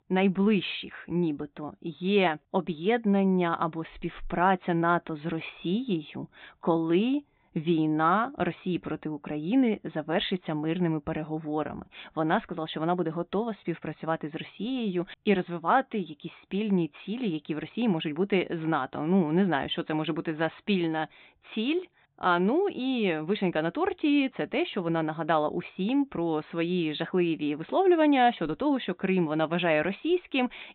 найближчих, нібито, є об'єднання або співпраця НАТО з Росією, коли війна Росії проти України завершиться мирними переговорами. Вона сказала, що вона буде готова співпрацювати з Росією і розвивати якісь спільні цілі, які в Росії можуть бути з НАТО. Ну не знаю, що це може бути за спільна ціль. А ну і вишенька на торті це те, що вона нагадала усім про свої жахливі висловлювання щодо того, що Крим вона вважає російським,